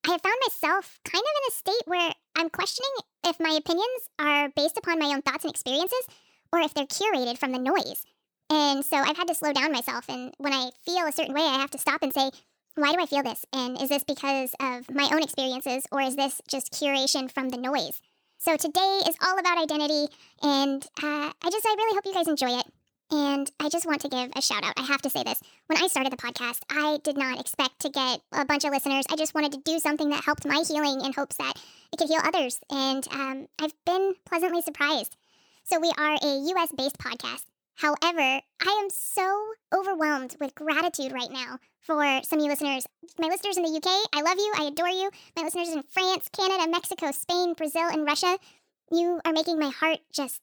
I have found myself kind of in a state where I'm questioning if my opinions are based upon my own thoughts and experiences or if they're curated from the noise. And so I've had to slow down myself. And when I feel a certain way, I have to stop and say, Why do I feel this? And is this because of my own experiences or is this just curation from the noise? So, today is all about identity. And uh, I just, I really hope you guys enjoy it. And I just want to give a shout out. I have to say this. When I started the podcast, I did not expect to get a bunch of listeners. I just wanted to do something that helped my healing in hopes that it could heal others. And um, I've been pleasantly surprised. So, we are a US based podcast. However, I am so overwhelmed with gratitude right now for some of you listeners. My listeners in the UK, I love you. I adore you. My listeners in France, Canada, Mexico, Spain, Brazil, and Russia, you are making my heart just